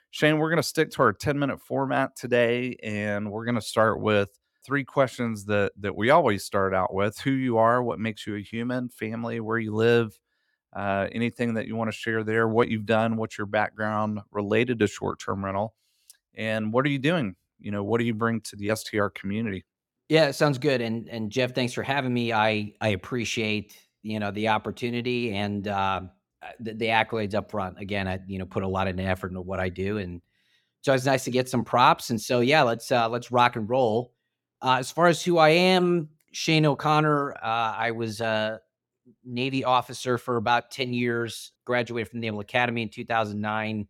shane we're going to stick to our 10 minute format today and we're going to start with three questions that, that we always start out with who you are what makes you a human family where you live uh, anything that you want to share there what you've done what's your background related to short term rental and what are you doing you know what do you bring to the str community yeah, it sounds good. And, and Jeff, thanks for having me. I, I appreciate you know the opportunity and uh, the, the accolades up front. Again, I you know put a lot of effort into what I do. And so it's nice to get some props. And so, yeah, let's, uh, let's rock and roll. Uh, as far as who I am, Shane O'Connor, uh, I was a Navy officer for about 10 years, graduated from the Naval Academy in